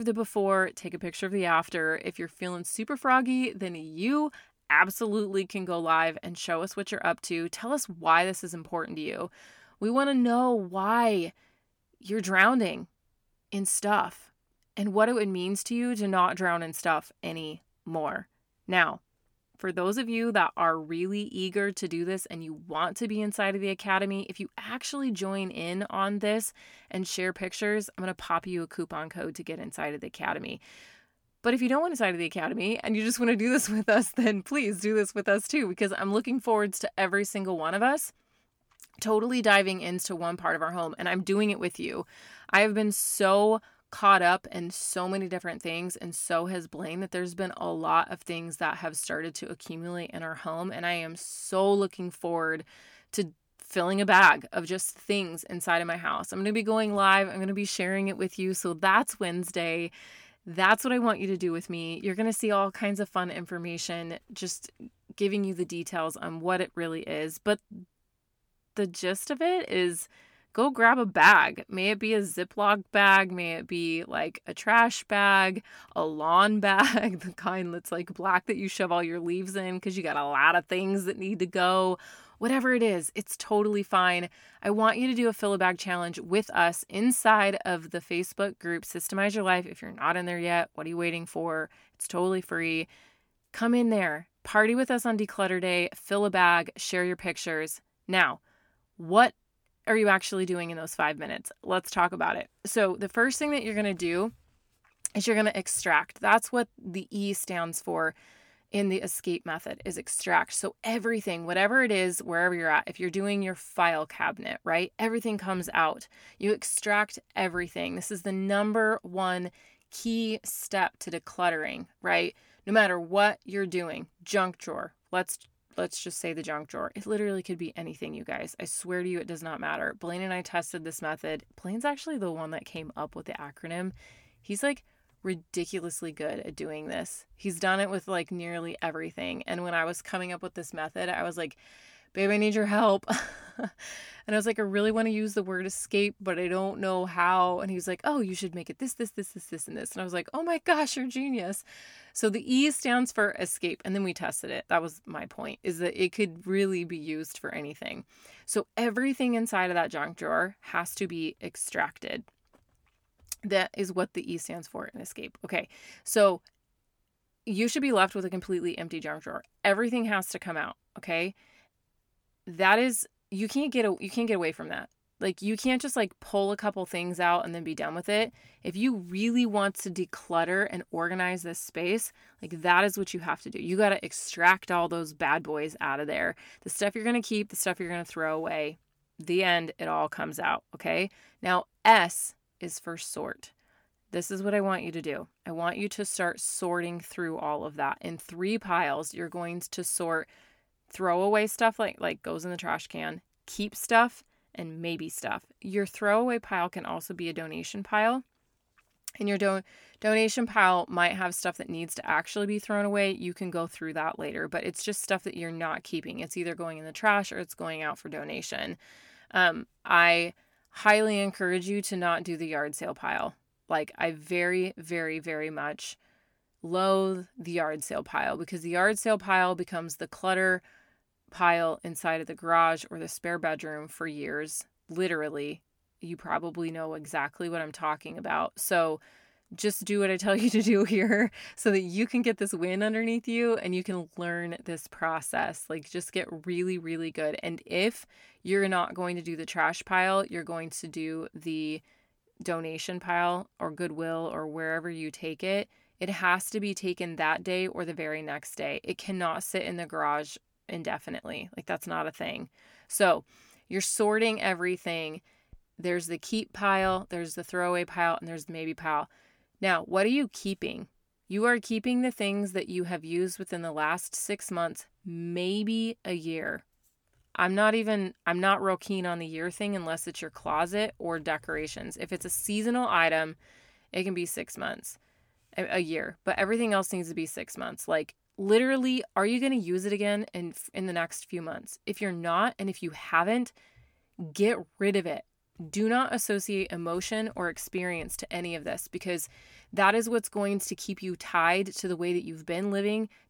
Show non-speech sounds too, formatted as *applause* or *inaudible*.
the before take a picture of the after if you're feeling super froggy then you Absolutely, can go live and show us what you're up to. Tell us why this is important to you. We want to know why you're drowning in stuff and what it means to you to not drown in stuff anymore. Now, for those of you that are really eager to do this and you want to be inside of the Academy, if you actually join in on this and share pictures, I'm going to pop you a coupon code to get inside of the Academy. But if you don't want to side of the academy and you just want to do this with us, then please do this with us too, because I'm looking forward to every single one of us totally diving into one part of our home. And I'm doing it with you. I have been so caught up in so many different things and so has Blaine that there's been a lot of things that have started to accumulate in our home. And I am so looking forward to filling a bag of just things inside of my house. I'm going to be going live, I'm going to be sharing it with you. So that's Wednesday. That's what I want you to do with me. You're going to see all kinds of fun information just giving you the details on what it really is. But the gist of it is go grab a bag. May it be a Ziploc bag, may it be like a trash bag, a lawn bag, the kind that's like black that you shove all your leaves in because you got a lot of things that need to go. Whatever it is, it's totally fine. I want you to do a fill a bag challenge with us inside of the Facebook group. Systemize your life. If you're not in there yet, what are you waiting for? It's totally free. Come in there, party with us on declutter day, fill a bag, share your pictures. Now, what are you actually doing in those five minutes? Let's talk about it. So, the first thing that you're going to do is you're going to extract. That's what the E stands for in the escape method is extract. So everything, whatever it is, wherever you're at, if you're doing your file cabinet, right? Everything comes out. You extract everything. This is the number 1 key step to decluttering, right? No matter what you're doing, junk drawer. Let's let's just say the junk drawer. It literally could be anything, you guys. I swear to you it does not matter. Blaine and I tested this method. Blaine's actually the one that came up with the acronym. He's like Ridiculously good at doing this. He's done it with like nearly everything. And when I was coming up with this method, I was like, Babe, I need your help. *laughs* and I was like, I really want to use the word escape, but I don't know how. And he was like, Oh, you should make it this, this, this, this, this, and this. And I was like, Oh my gosh, you're genius. So the E stands for escape. And then we tested it. That was my point, is that it could really be used for anything. So everything inside of that junk drawer has to be extracted. That is what the E stands for in escape. Okay, so you should be left with a completely empty junk drawer. Everything has to come out. Okay, that is you can't get a, you can't get away from that. Like you can't just like pull a couple things out and then be done with it. If you really want to declutter and organize this space, like that is what you have to do. You got to extract all those bad boys out of there. The stuff you're going to keep, the stuff you're going to throw away. The end. It all comes out. Okay. Now S is for sort this is what i want you to do i want you to start sorting through all of that in three piles you're going to sort throw away stuff like like goes in the trash can keep stuff and maybe stuff your throwaway pile can also be a donation pile and your do- donation pile might have stuff that needs to actually be thrown away you can go through that later but it's just stuff that you're not keeping it's either going in the trash or it's going out for donation um, i Highly encourage you to not do the yard sale pile. Like, I very, very, very much loathe the yard sale pile because the yard sale pile becomes the clutter pile inside of the garage or the spare bedroom for years. Literally, you probably know exactly what I'm talking about. So, just do what I tell you to do here so that you can get this win underneath you and you can learn this process. Like, just get really, really good. And if you're not going to do the trash pile, you're going to do the donation pile or goodwill or wherever you take it, it has to be taken that day or the very next day. It cannot sit in the garage indefinitely. Like, that's not a thing. So, you're sorting everything there's the keep pile, there's the throwaway pile, and there's the maybe pile. Now, what are you keeping? You are keeping the things that you have used within the last 6 months, maybe a year. I'm not even I'm not real keen on the year thing unless it's your closet or decorations. If it's a seasonal item, it can be 6 months, a year, but everything else needs to be 6 months. Like, literally, are you going to use it again in in the next few months? If you're not and if you haven't get rid of it. Do not associate emotion or experience to any of this because that is what's going to keep you tied to the way that you've been living,